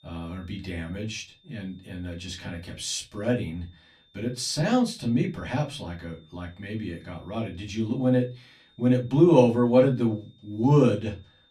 uh, or be damaged, and, and that just kind of kept spreading. But it sounds to me perhaps like a like maybe it got rotted. Did you when it when it blew over? What did the wood